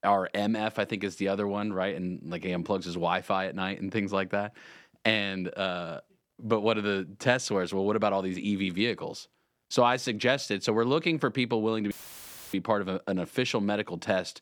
RMF, I think, is the other one, right? And like he unplugs his Wi-Fi at night and things like that. And uh, but what are the test Well, what about all these EV vehicles? So I suggested so we're looking for people willing to be part of a, an official medical test.